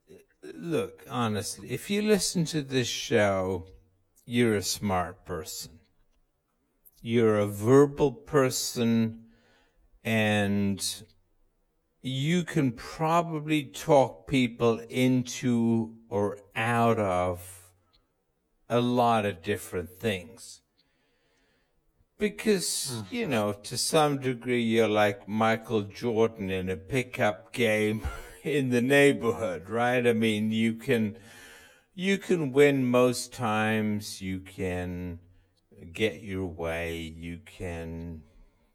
look honestly if you listen to this show you're a smart person you're a verbal person and you can probably talk people into or out of a lot of different things, because uh-huh. you know, to some degree, you're like Michael Jordan in a pickup game in the neighborhood, right? I mean, you can, you can win most times, you can get your way, you can